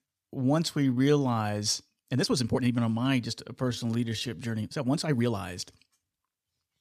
once we realize—and this was important, even on my just personal leadership journey itself—once I realized